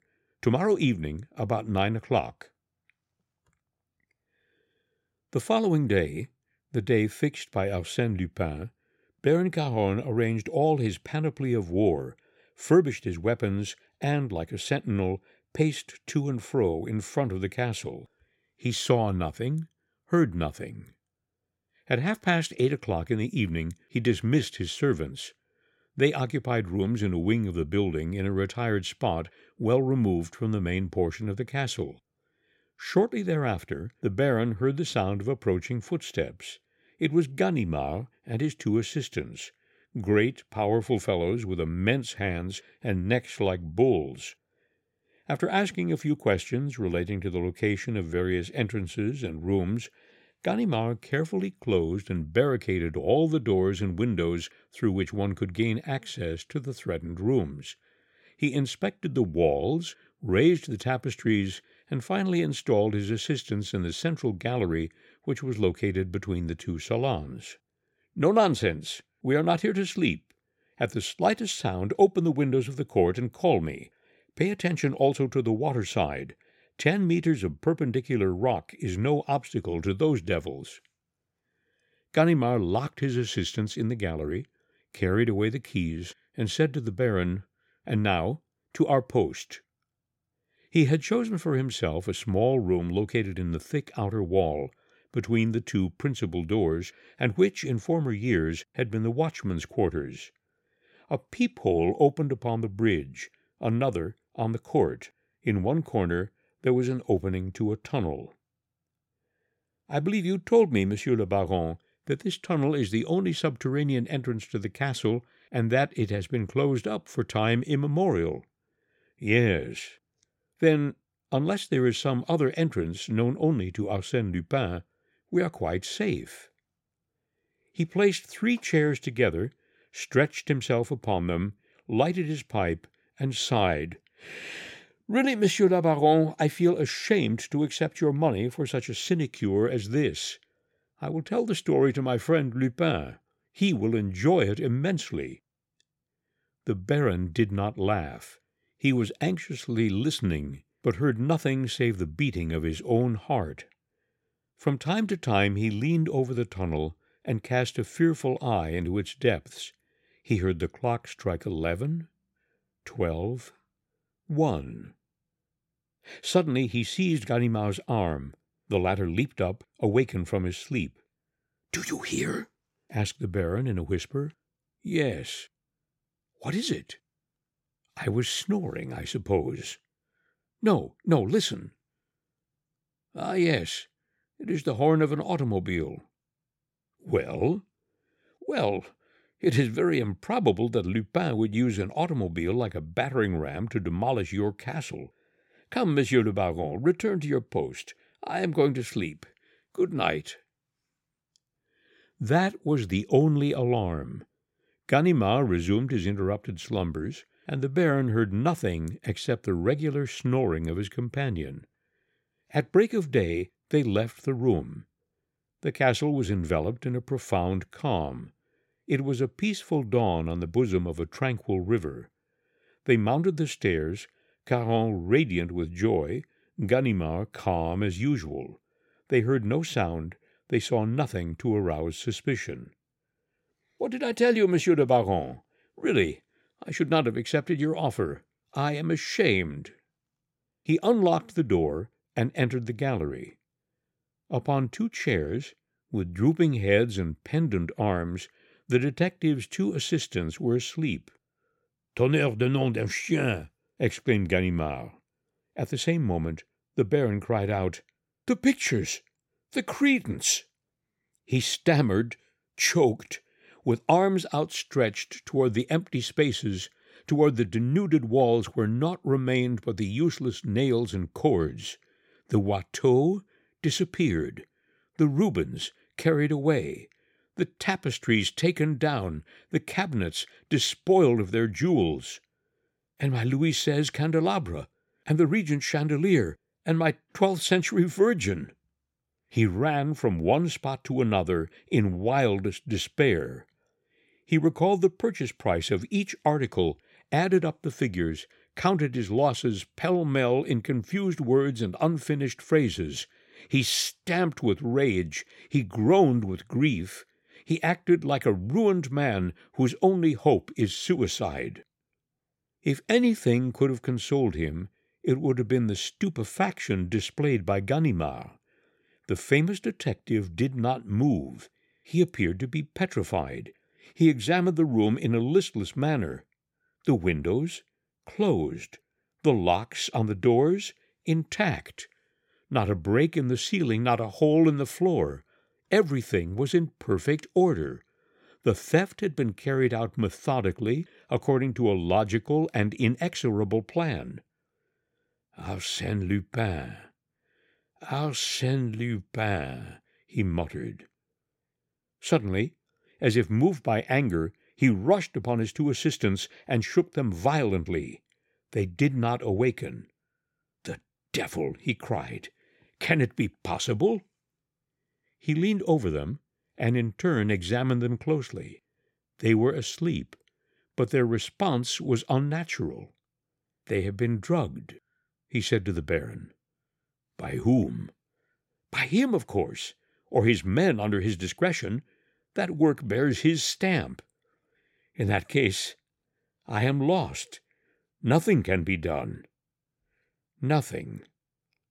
tomorrow evening about 9 o'clock the following day the day fixed by Arsène lupin baron caron arranged all his panoply of war furbished his weapons and like a sentinel paced to and fro in front of the castle he saw nothing heard nothing at half past eight o'clock in the evening he dismissed his servants. They occupied rooms in a wing of the building in a retired spot well removed from the main portion of the castle. Shortly thereafter the Baron heard the sound of approaching footsteps. It was Ganimard and his two assistants, great, powerful fellows with immense hands and necks like bulls. After asking a few questions relating to the location of various entrances and rooms, ganimard carefully closed and barricaded all the doors and windows through which one could gain access to the threatened rooms he inspected the walls raised the tapestries and finally installed his assistants in the central gallery which was located between the two salons. no nonsense we are not here to sleep at the slightest sound open the windows of the court and call me pay attention also to the water side. Ten meters of perpendicular rock is no obstacle to those devils. Ganimard locked his assistants in the gallery, carried away the keys, and said to the baron, And now to our post. He had chosen for himself a small room located in the thick outer wall, between the two principal doors, and which in former years had been the watchman's quarters. A peephole opened upon the bridge, another on the court, in one corner, there was an opening to a tunnel. I believe you told me, Monsieur le Baron, that this tunnel is the only subterranean entrance to the castle, and that it has been closed up for time immemorial. Yes. Then, unless there is some other entrance known only to Arsène Lupin, we are quite safe. He placed three chairs together, stretched himself upon them, lighted his pipe, and sighed. Really, Monsieur le Baron, I feel ashamed to accept your money for such a sinecure as this. I will tell the story to my friend Lupin. He will enjoy it immensely. The Baron did not laugh. He was anxiously listening, but heard nothing save the beating of his own heart. From time to time he leaned over the tunnel and cast a fearful eye into its depths. He heard the clock strike eleven, twelve, one suddenly he seized ganimard's arm the latter leaped up awakened from his sleep do you hear asked the baron in a whisper yes what is it i was snoring i suppose no no listen ah yes it is the horn of an automobile well well it is very improbable that lupin would use an automobile like a battering ram to demolish your castle come monsieur le baron return to your post i am going to sleep good night that was the only alarm ganimard resumed his interrupted slumbers and the baron heard nothing except the regular snoring of his companion. at break of day they left the room the castle was enveloped in a profound calm it was a peaceful dawn on the bosom of a tranquil river they mounted the stairs. Caron, radiant with joy, Ganimard, calm as usual, they heard no sound. They saw nothing to arouse suspicion. What did I tell you, Monsieur de Baron? Really, I should not have accepted your offer. I am ashamed. He unlocked the door and entered the gallery. Upon two chairs, with drooping heads and pendant arms, the detective's two assistants were asleep. Tonnerre de nom d'un chien exclaimed ganimard. at the same moment the baron cried out: "the pictures! the credence!" he stammered, choked, with arms outstretched toward the empty spaces, toward the denuded walls where naught remained but the useless nails and cords. the watteau disappeared, the rubens carried away, the tapestries taken down, the cabinets despoiled of their jewels. And my Louis Seize candelabra, and the Regent chandelier, and my Twelfth Century Virgin! He ran from one spot to another in wildest despair. He recalled the purchase price of each article, added up the figures, counted his losses pell mell in confused words and unfinished phrases. He stamped with rage, he groaned with grief, he acted like a ruined man whose only hope is suicide if anything could have consoled him, it would have been the stupefaction displayed by ganimard. the famous detective did not move. he appeared to be petrified. he examined the room in a listless manner. the windows closed, the locks on the doors intact, not a break in the ceiling, not a hole in the floor. everything was in perfect order. The theft had been carried out methodically, according to a logical and inexorable plan. arsne Lupin Arsene Lupin he muttered suddenly, as if moved by anger, he rushed upon his two assistants and shook them violently. They did not awaken. the devil he cried, "Can it be possible? He leaned over them. And in turn examined them closely. They were asleep, but their response was unnatural. They have been drugged, he said to the Baron. By whom? By him, of course, or his men under his discretion. That work bears his stamp. In that case, I am lost. Nothing can be done. Nothing,